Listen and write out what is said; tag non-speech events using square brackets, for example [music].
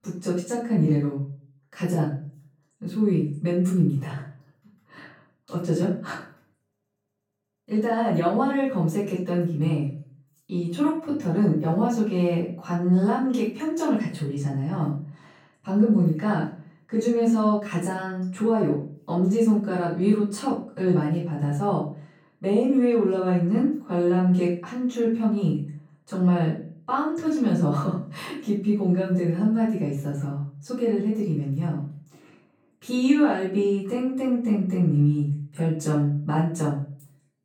시작한 이래로 가장 소위 멘붕입니다. 어쩌죠? 일단, 영화를 검색했던 김에, 이 초록 포털은 영화 속에 관람객 평점을 같이 올리잖아요. 방금 보니까 그 중에서 가장 좋아요 엄지 손가락 위로 척을 많이 받아서 맨 위에 올라와 있는 관람객 한줄 평이 정말 빵 터지면서 [laughs] 깊이 공감되는 한 마디가 있어서 소개를 해드리면요. B.U.R.B. 땡땡땡땡님이 별점 만점